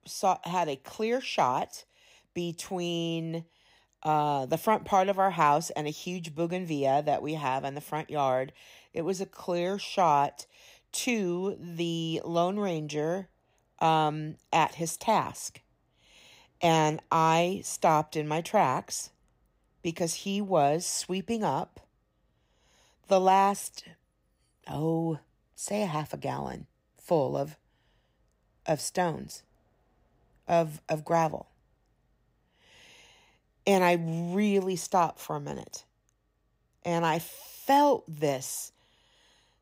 saw had a clear shot between uh, the front part of our house and a huge bougainvillea that we have in the front yard. It was a clear shot to the lone ranger um, at his task and i stopped in my tracks because he was sweeping up the last oh say a half a gallon full of of stones of of gravel and i really stopped for a minute and i felt this